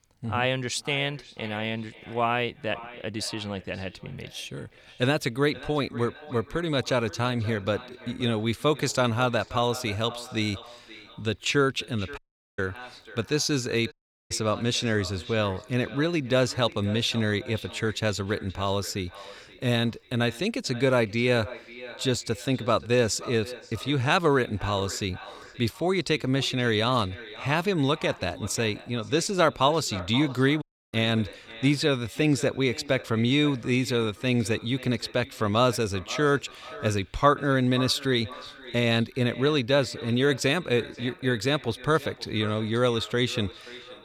Mm-hmm. I understand and I understand why that a decision like that had to be made sure. And that's a great point. We're we're pretty much out of time here, but you know, we focused on how that policy helps the the church and the pastor, but this is a podcast about missionaries as well, and it really does help a missionary if a church has a written policy. And and I think it's a good idea just to think about this if if you have a written policy before you take a missionary on have him look at that and say you know this is our policy do you agree with and these are the things that we expect from you these are the things that you can expect from us as a church as a partner in ministry and and it really does and your example your your example is perfect you know your illustration